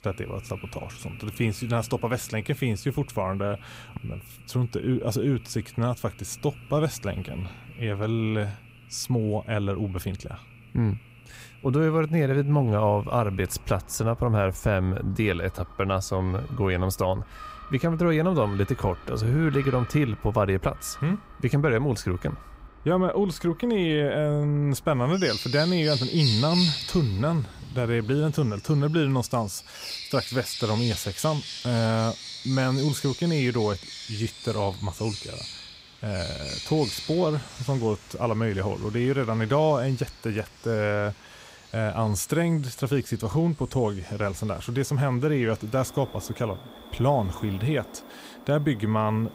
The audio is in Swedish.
att det var ett sabotage och sånt. Det finns ju, den här Stoppa Västlänken finns ju fortfarande, men jag tror inte, alltså utsikterna att faktiskt stoppa Västlänken är väl små eller obefintliga. Mm. Och du har varit nere vid många av arbetsplatserna på de här fem deletapperna som går genom stan. Vi kan väl dra igenom dem lite kort, alltså hur ligger de till på varje plats? Mm. Vi kan börja med Olskroken. Ja, Olskroken är ju en spännande del för den är ju egentligen innan tunneln där det blir en tunnel. Tunnel blir det någonstans strax väster om E6. Men Olskroken är ju då ett gytter av massa olika tågspår som går åt alla möjliga håll och det är ju redan idag en jätte, jätte ansträngd trafiksituation på tågrälsen. Där. Så det som händer är ju att där skapas så kallad planskildhet. Där bygger man